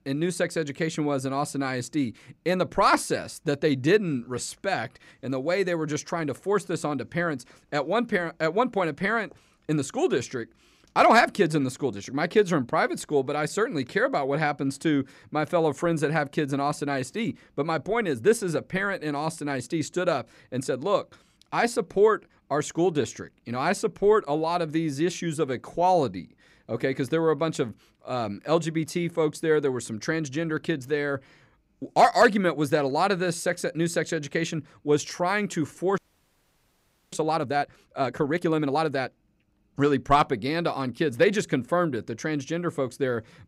and new sex education was in Austin ISD. In the process that they didn't respect and the way they were just trying to force this onto parents, at one parent at one point, a parent in the school district, I don't have kids in the school district. My kids are in private school, but I certainly care about what happens to my fellow friends that have kids in Austin ISD. But my point is, this is a parent in Austin ISD stood up and said, Look, I support our school district. You know, I support a lot of these issues of equality, okay, because there were a bunch of um, LGBT folks there, there were some transgender kids there. Our argument was that a lot of this sex, new sex education was trying to force a lot of that uh, curriculum and a lot of that really propaganda on kids. They just confirmed it, the transgender folks there,